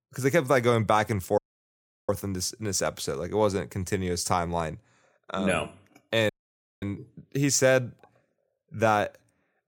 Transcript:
they kept, like, going back and forth in this in this episode. Like, it wasn't a continuous timeline. Um, no. And he said that